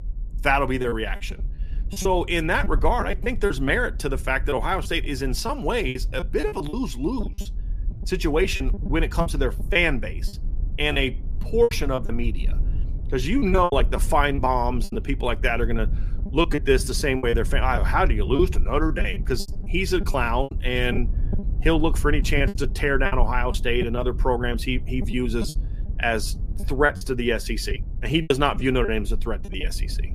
That'll be their reaction. So in that regard, I think there's merit to the fact that Ohio State is in some ways a bit of a lose lose situation when it comes to their fan base. And a portion of the media, because you know, like the fine bombs and the people like that are going to look at this the same way they're fan- oh, How do you lose to Notre Dame? Because he's a clown and he'll look for any chance to tear down Ohio State and other programs he, he views as, as threats to the SEC. And he does not view Notre Dame as a threat to the SEC.